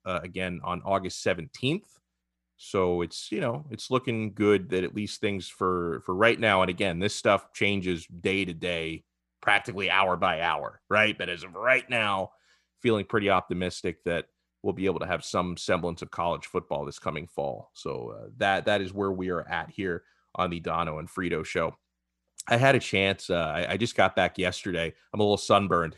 again on August 17th, so it's you know it's looking good that at least things for for right now. And again, this stuff changes day to day, practically hour by hour, right? But as of right now, feeling pretty optimistic that we'll be able to have some semblance of college football this coming fall. So uh, that that is where we are at here on the Dono and Frito show. I had a chance. Uh, I, I just got back yesterday. I'm a little sunburned